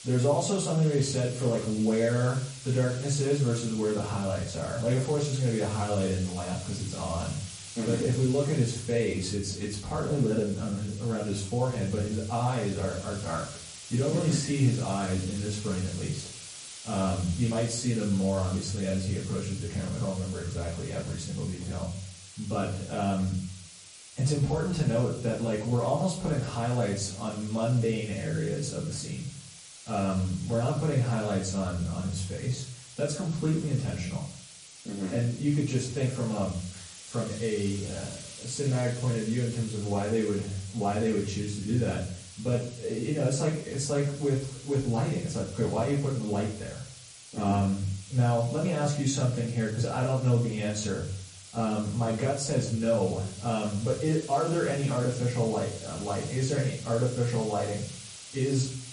there's also something to be said for like where the darkness is versus where the highlights are. Like if, of course there's going to be a highlight in the lamp cause it's on, mm-hmm. but if we look at his face, it's, it's partly lit on, on, around his forehead, but his eyes are, are dark. You don't really mm-hmm. see his eyes in this frame at least. Um, you might see them more obviously as he approaches the camera. I don't remember exactly every single detail. but um, it's important to note that like we're almost putting highlights on mundane areas of the scene. Um, we're not putting highlights on on his face. That's completely intentional. Mm-hmm. And you could just think from um, from a uh, cinematic point of view in terms of why they would why they would choose to do that but you know it's like, it's like with, with lighting it's like okay why are you putting the light there mm. um, now let me ask you something here because i don't know the answer um, my gut says no um, but it, are there any artificial light, uh, light is there any artificial lighting is